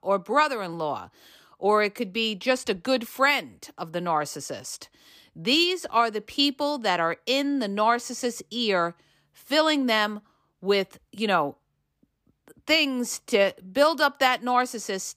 or brother in law, or it could be just a good friend of the narcissist. These are the people that are in the narcissist's ear, filling them with you know things to build up that narcissist